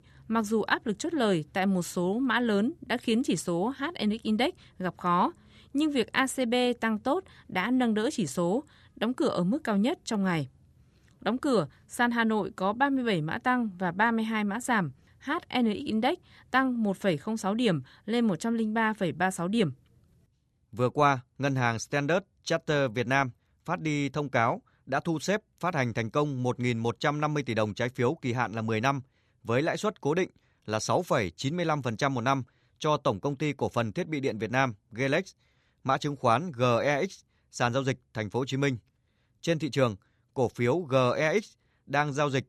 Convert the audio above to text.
mặc dù áp lực chốt lời tại một số mã lớn đã khiến chỉ số HNX Index gặp khó nhưng việc ACB tăng tốt đã nâng đỡ chỉ số, đóng cửa ở mức cao nhất trong ngày. Đóng cửa, sàn Hà Nội có 37 mã tăng và 32 mã giảm, HNX Index tăng 1,06 điểm lên 103,36 điểm. Vừa qua, ngân hàng Standard Charter Việt Nam phát đi thông cáo đã thu xếp phát hành thành công 1.150 tỷ đồng trái phiếu kỳ hạn là 10 năm, với lãi suất cố định là 6,95% một năm cho Tổng Công ty Cổ phần Thiết bị Điện Việt Nam, Galex, Mã chứng khoán GEX, sàn giao dịch Thành phố Hồ Chí Minh. Trên thị trường, cổ phiếu GEX đang giao dịch